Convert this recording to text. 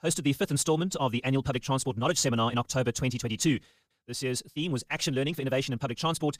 hosted the fifth installment of the annual Public Transport Knowledge Seminar in October 2022. This year's theme was action learning for innovation in public transport.